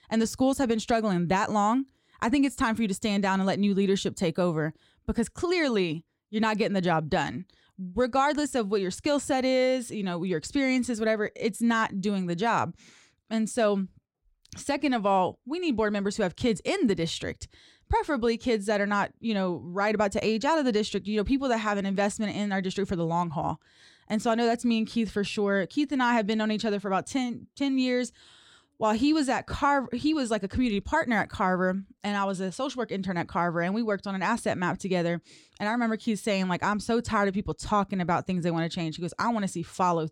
and the schools have been struggling that long. I think it's time for you to stand down and let new leadership take over because clearly you're not getting the job done. Regardless of what your skill set is, you know, your experiences, whatever, it's not doing the job. And so, second of all, we need board members who have kids in the district, preferably kids that are not, you know, right about to age out of the district, you know, people that have an investment in our district for the long haul. And so, I know that's me and Keith for sure. Keith and I have been on each other for about 10 10 years. While he was at Carver, he was like a community partner at Carver and I was a social work intern at Carver and we worked on an asset map together. And I remember Keith saying, like, I'm so tired of people talking about things they want to change. He goes, I want to see follow